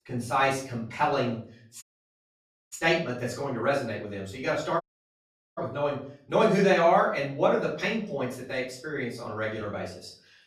concise, compelling statement that's going to resonate with them. So you got to start with knowing, knowing who they are and what are the pain points that they experience on a regular basis.